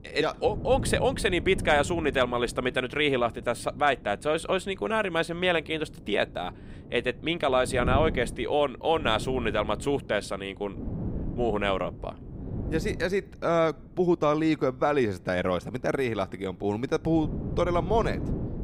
onko se, se niin pitkä ja suunnitelmallista, mitä nyt Riihilahti tässä väittää? Et se Olisi, olisi niin kuin äärimmäisen mielenkiintoista tietää, että, että minkälaisia nämä oikeasti on, on nämä suunnitelmat suhteessa niin kuin muuhun Eurooppaan. Ja sitten sit, äh, puhutaan liikeen välisistä eroista, mitä Riihilahtikin on puhunut, mitä puhuu todella monet